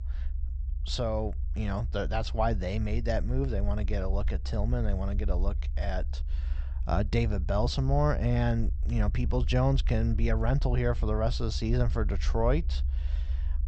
so you know th- that's why they made that move. They want to get a look at Tillman. They want to get a look at uh, David Bell some more. And you know, Peoples Jones can be a rental here for the rest of the season for Detroit.